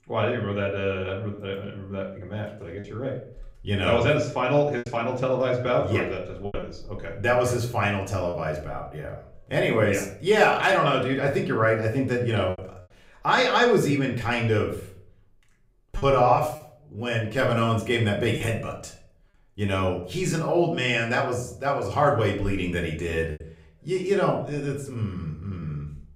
well, I didn't remember that. Uh, I, remember, I remember that being a match, but I guess you're right. You know, now, was that his final his final televised bout, yeah. or was that just one of his? Okay, that was right. his final televised bout. Yeah. Anyways, yeah. yeah. I don't know, dude. I think you're right. I think that you know, I I was even kind of put off when Kevin Owens gave him that big headbutt. You know, he's an old man. That was that was hard way bleeding that he did. You you know that's mm, mm.